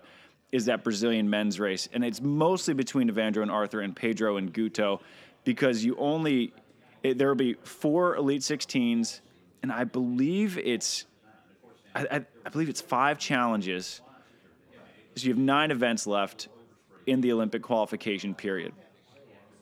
is that Brazilian men's race, and it's mostly between Evandro and Arthur and Pedro and Guto, because you only there will be four elite sixteens, and I believe it's I, I believe it's five challenges. So you have nine events left in the Olympic qualification period.